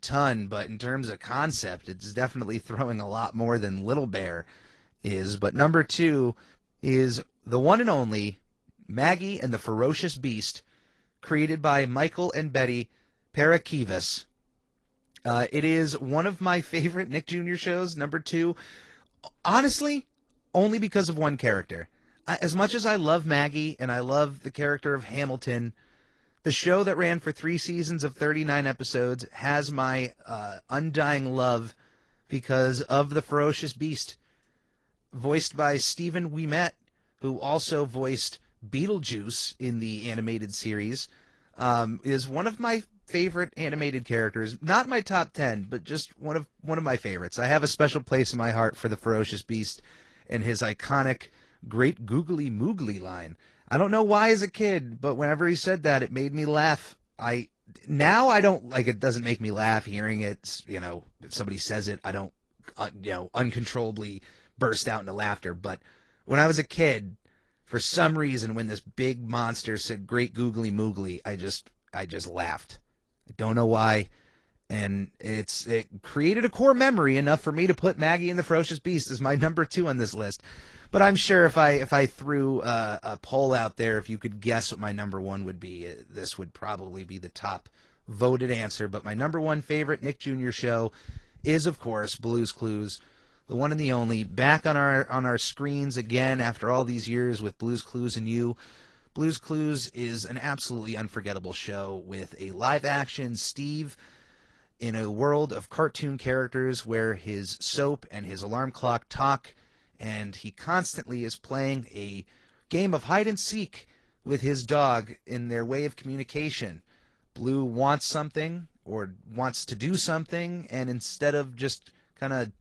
ton, but in terms of concept, it's definitely throwing a lot more than Little Bear is. But number two is the one and only Maggie and the Ferocious Beast, created by Michael and Betty Parakivas. Uh, It is one of my favorite Nick Jr. shows, number two. Honestly, only because of one character. As much as I love Maggie and I love the character of Hamilton, the show that ran for three seasons of 39 episodes has my uh, undying love because of the ferocious beast voiced by stephen met who also voiced beetlejuice in the animated series um, is one of my favorite animated characters not my top 10 but just one of one of my favorites i have a special place in my heart for the ferocious beast and his iconic great googly moogly line i don't know why as a kid but whenever he said that it made me laugh I now i don't like it doesn't make me laugh hearing it you know if somebody says it i don't uh, you know uncontrollably burst out into laughter but when i was a kid for some reason when this big monster said great googly moogly i just i just laughed i don't know why and it's it created a core memory enough for me to put maggie and the ferocious beast as my number two on this list but I'm sure if I if I threw a, a poll out there, if you could guess what my number one would be, this would probably be the top voted answer. But my number one favorite Nick Jr. show is, of course, Blue's Clues, the one and the only, back on our on our screens again after all these years with Blue's Clues and you. Blue's Clues is an absolutely unforgettable show with a live action Steve in a world of cartoon characters where his soap and his alarm clock talk. And he constantly is playing a game of hide and seek with his dog in their way of communication. Blue wants something or wants to do something. And instead of just kind of